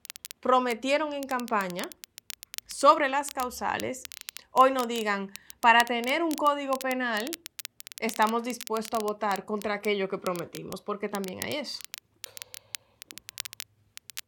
prometieron en campaña sobre las causales, hoy no digan, para tener un código penal, estamos dispuestos a votar contra aquello que prometimos, porque también hay eso.